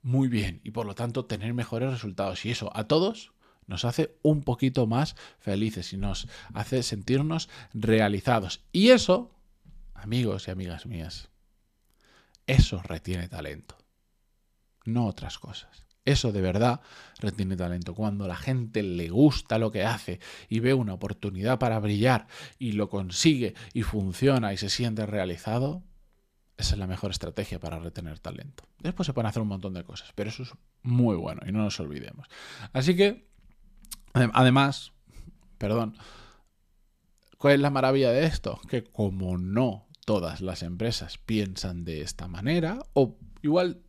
muy bien y por lo tanto tener mejores resultados. Y eso a todos nos hace un poquito más felices y nos hace sentirnos realizados. Y eso. Amigos y amigas mías, eso retiene talento, no otras cosas. Eso de verdad retiene talento. Cuando la gente le gusta lo que hace y ve una oportunidad para brillar y lo consigue y funciona y se siente realizado, esa es la mejor estrategia para retener talento. Después se pueden hacer un montón de cosas, pero eso es muy bueno y no nos olvidemos. Así que, además, perdón, ¿cuál es la maravilla de esto? Que como no. Todas las empresas piensan de esta manera, o igual